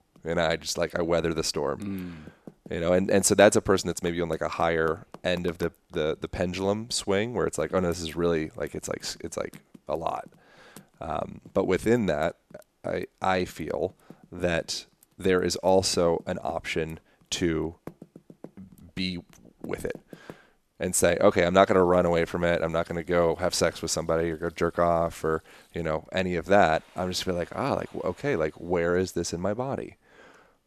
and I just like I weather the storm, mm. you know. And, and so that's a person that's maybe on like a higher end of the, the the pendulum swing where it's like, oh no, this is really like it's like it's like a lot. Um, but within that, I I feel that there is also an option to be with it. And say, okay, I'm not gonna run away from it. I'm not gonna go have sex with somebody or go jerk off or you know any of that. I'm just be like, ah, like okay, like where is this in my body?